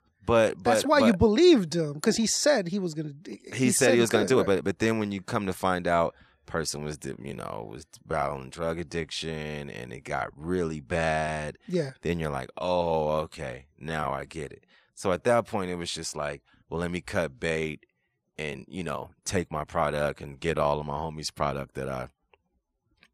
But that's but, why but, you believed him because he said he was going to—he he said, said he was going to do it. Right. But but then when you come to find out person was you know was battling drug addiction and it got really bad yeah then you're like oh okay now i get it so at that point it was just like well let me cut bait and you know take my product and get all of my homies product that i